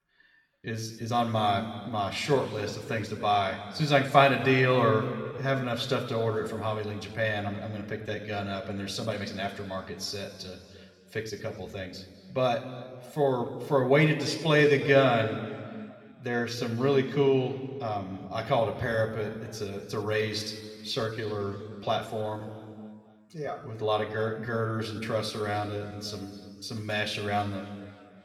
is, is on my, my short list of things to buy. As soon as I can find a deal or have enough stuff to order it from Hobby Link Japan, I'm, I'm gonna pick that gun up and there's somebody who makes an aftermarket set to fix a couple of things. But for for a way to display the gun, there's some really cool um, I call it a parapet. It's a it's a raised circular platform, yeah, with a lot of gir- girders and truss around it, and some, some mesh around the